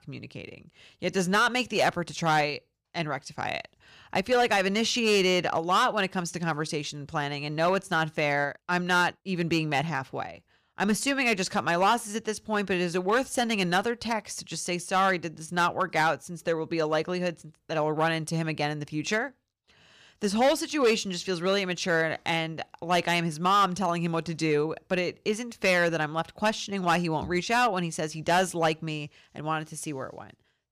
yet does not make the effort to try and rectify it i feel like i've initiated a lot when it comes to conversation planning and no it's not fair i'm not even being met halfway i'm assuming i just cut my losses at this point but is it worth sending another text to just say sorry did this not work out since there will be a likelihood that i'll run into him again in the future this whole situation just feels really immature, and like I am his mom telling him what to do. But it isn't fair that I'm left questioning why he won't reach out when he says he does like me and wanted to see where it went.